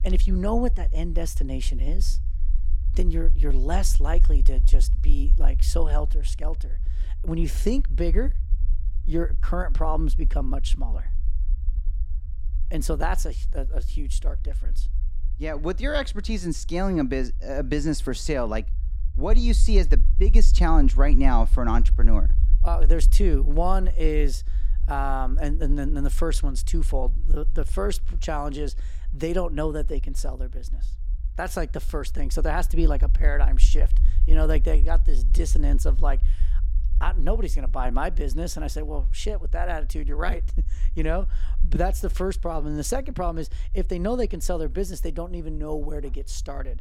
and if you know what that end destination is then you're you're less likely to just be like so helter skelter when you think bigger your current problems become much smaller. And so that's a, a, a huge, stark difference. Yeah. With your expertise in scaling a, biz, a business for sale, like, what do you see as the biggest challenge right now for an entrepreneur? Uh, there's two. One is, um, and then and, and the first one's twofold. The, the first challenge is they don't know that they can sell their business. That's like the first thing. So there has to be like a paradigm shift. You know, like they got this dissonance of like, I, nobody's going to buy my business. And I said, Well, shit, with that attitude, you're right. you know, but that's the first problem. And the second problem is if they know they can sell their business, they don't even know where to get started.